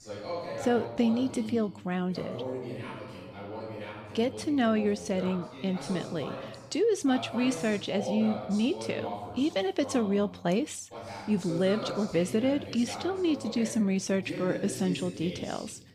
So they need to feel grounded. Get to know your setting intimately. Do as much research as you need to, even if it's a real place. You've lived or visited, you still need to do some research for essential details.